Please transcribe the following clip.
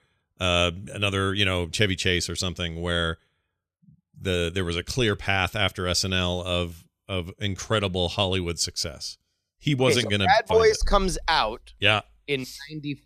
uh, another you know Chevy Chase or something where the, there was a clear path after SNL of of incredible Hollywood success. He wasn't okay, so gonna bad voice it. comes out yeah in ninety